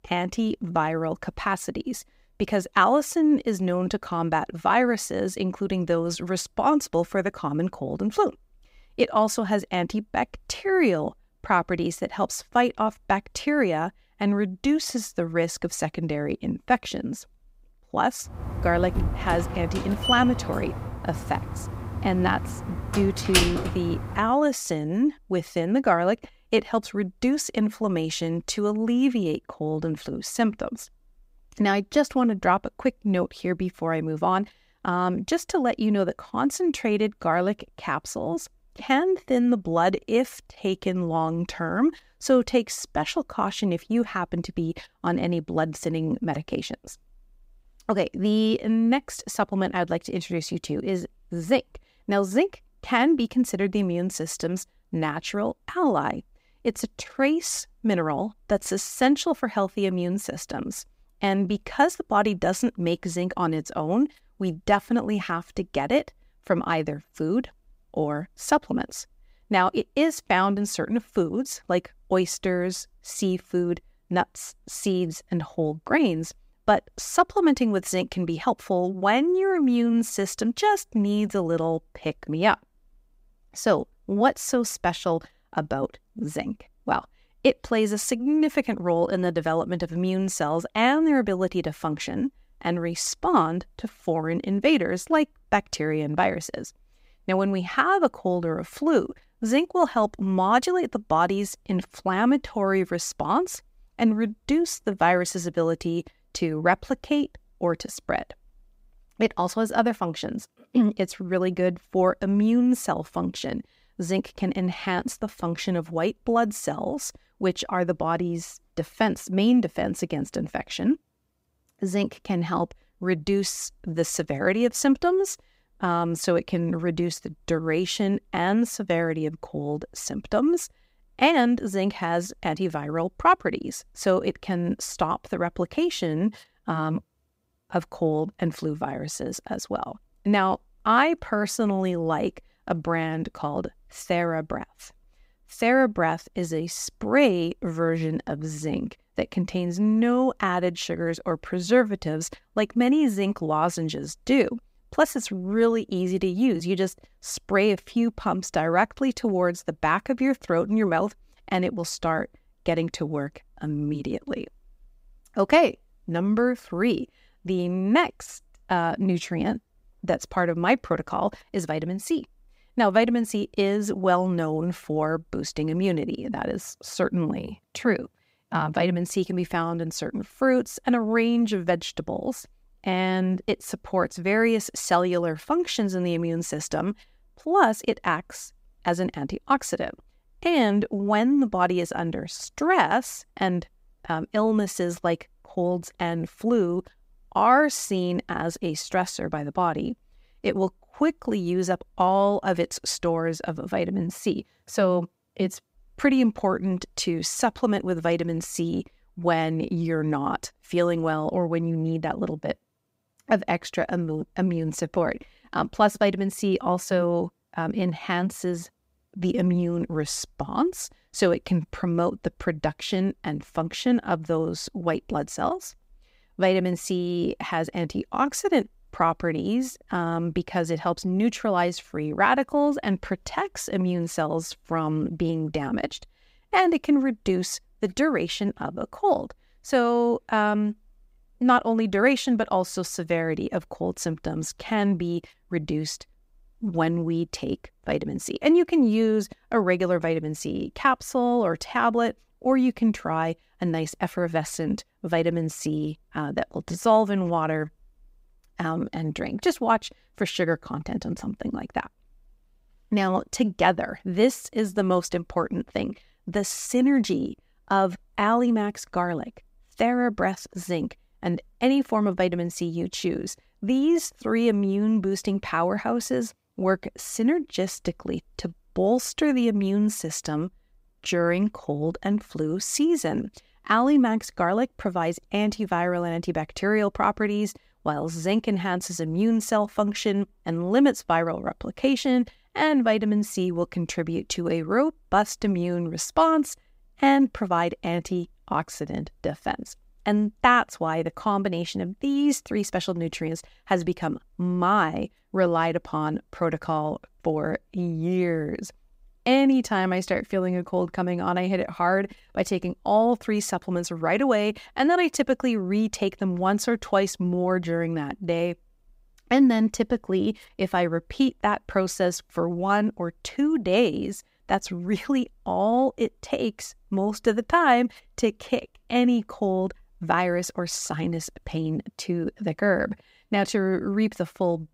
antiviral capacities because allicin is known to combat viruses including those responsible for the common cold and flu it also has antibacterial Properties that helps fight off bacteria and reduces the risk of secondary infections. Plus, garlic has anti-inflammatory effects, and that's due to the allicin within the garlic. It helps reduce inflammation to alleviate cold and flu symptoms. Now, I just want to drop a quick note here before I move on, um, just to let you know that concentrated garlic capsules. Can thin the blood if taken long term. So take special caution if you happen to be on any blood thinning medications. Okay, the next supplement I'd like to introduce you to is zinc. Now, zinc can be considered the immune system's natural ally. It's a trace mineral that's essential for healthy immune systems. And because the body doesn't make zinc on its own, we definitely have to get it from either food. Or supplements. Now, it is found in certain foods like oysters, seafood, nuts, seeds, and whole grains, but supplementing with zinc can be helpful when your immune system just needs a little pick me up. So, what's so special about zinc? Well, it plays a significant role in the development of immune cells and their ability to function and respond to foreign invaders like bacteria and viruses. Now when we have a cold or a flu, zinc will help modulate the body's inflammatory response and reduce the virus's ability to replicate or to spread. It also has other functions. It's really good for immune cell function. Zinc can enhance the function of white blood cells, which are the body's defense main defense against infection. Zinc can help reduce the severity of symptoms. Um, so, it can reduce the duration and severity of cold symptoms. And zinc has antiviral properties, so it can stop the replication um, of cold and flu viruses as well. Now, I personally like a brand called TheraBreath. TheraBreath is a spray version of zinc that contains no added sugars or preservatives, like many zinc lozenges do. Plus, it's really easy to use. You just spray a few pumps directly towards the back of your throat and your mouth, and it will start getting to work immediately. Okay, number three, the next uh, nutrient that's part of my protocol is vitamin C. Now, vitamin C is well known for boosting immunity. That is certainly true. Uh, vitamin C can be found in certain fruits and a range of vegetables. And it supports various cellular functions in the immune system. Plus, it acts as an antioxidant. And when the body is under stress and um, illnesses like colds and flu are seen as a stressor by the body, it will quickly use up all of its stores of vitamin C. So, it's pretty important to supplement with vitamin C when you're not feeling well or when you need that little bit. Of extra Im- immune support. Um, plus, vitamin C also um, enhances the immune response. So, it can promote the production and function of those white blood cells. Vitamin C has antioxidant properties um, because it helps neutralize free radicals and protects immune cells from being damaged. And it can reduce the duration of a cold. So, um, not only duration but also severity of cold symptoms can be reduced when we take vitamin c and you can use a regular vitamin c capsule or tablet or you can try a nice effervescent vitamin c uh, that will dissolve in water um, and drink just watch for sugar content on something like that now together this is the most important thing the synergy of alimax garlic therabreath zinc and any form of vitamin C you choose. These three immune boosting powerhouses work synergistically to bolster the immune system during cold and flu season. Alimax garlic provides antiviral and antibacterial properties, while zinc enhances immune cell function and limits viral replication, and vitamin C will contribute to a robust immune response and provide antioxidant defense and that's why the combination of these three special nutrients has become my relied upon protocol for years. anytime i start feeling a cold coming on i hit it hard by taking all three supplements right away and then i typically retake them once or twice more during that day and then typically if i repeat that process for one or two days that's really all it takes most of the time to kick any cold. Virus or sinus pain to the curb. Now, to reap the full